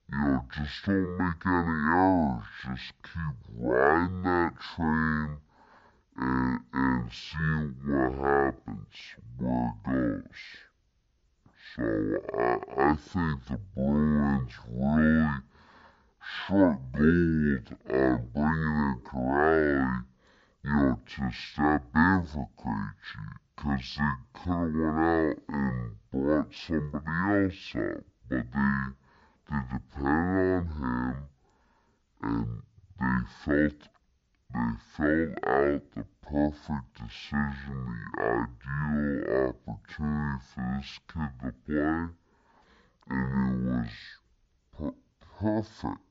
You know, just don't make any errors. Just keep riding that train and, and seeing what happens, where it goes. So I, I think the Bruins really struck gold on bringing in Corrali, you know, to step in for Krejci because they could have went out and brought somebody else up, but they, they depended on him, and they felt they felt out the perfect decision, the ideal opportunity for this kid to play, and it was per-